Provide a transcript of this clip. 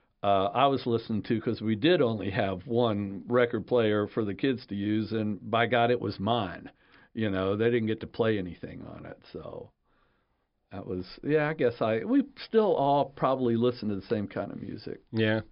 uh, I was listening to because we did only have one record player for the kids to use, and by God, it was mine. You know, they didn't get to play anything on it. So that was, yeah. I guess I we still all probably listen to the same kind of music. Yeah.